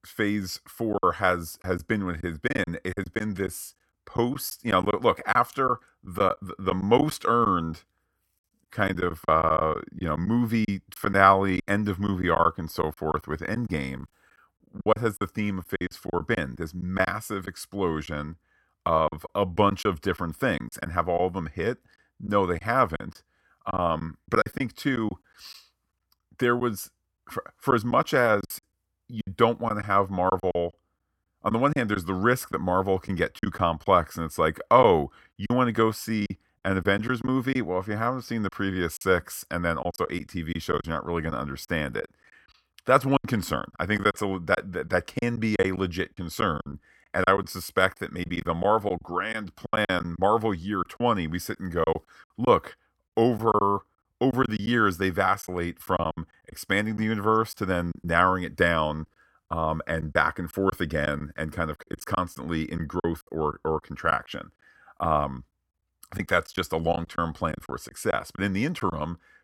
phase four has has been what it has been it has been this Post, you know, look after the the, the most earned kind of uh, you know movie finale, end of movie arc, and so forth with Endgame. What has the theme of Phase Four been? This massive explosion of a bunch of different things, and have all of them hit? No, they haven't. Um, but I think too, there was for, for as much as you don't want to have Marvel on the one hand there's the risk that marvel can get too complex and it's like oh you want to go see an avengers movie well if you haven't seen the previous six and then also eight tv shows you're not really going to understand it that's one concern i think that's a, that, that, that can be a legit concern and i would suspect that maybe the marvel grand plan marvel year 20 we sit and go look over over the years they vacillate from expanding the universe to then narrowing it down um, and back and forth again and kind of it's constantly in growth or, or contraction um, i think that's just a long-term plan for success but in the interim